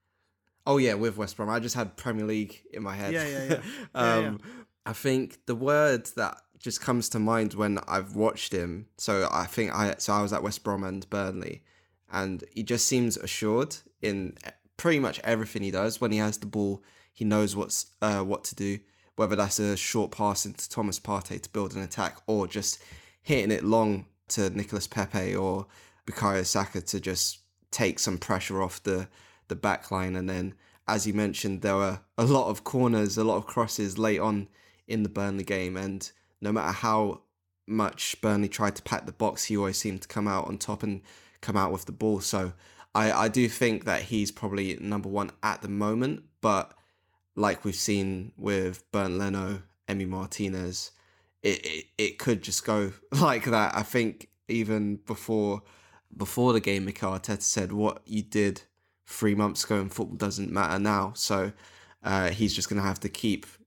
with re- West Brom. Oh yeah, with West Brom. I just had Premier League in my head. Yeah, yeah yeah. um, yeah, yeah. I think the word that just comes to mind when I've watched him. So I think I. So I was at West Brom and Burnley, and he just seems assured in pretty much everything he does. When he has the ball, he knows what's uh, what to do. Whether that's a short pass into Thomas Partey to build an attack, or just hitting it long to Nicholas Pepe or Bukayo Saka to just take some pressure off the, the back line and then as you mentioned there were a lot of corners, a lot of crosses late on in the Burnley game and no matter how much Burnley tried to pack the box, he always seemed to come out on top and come out with the ball. So I, I do think that he's probably number one at the moment. But like we've seen with Burn Leno, Emmy Martinez, it, it it could just go like that. I think even before before the game, Mikel Arteta said, what you did three months ago in football doesn't matter now. So uh, he's just going to have to keep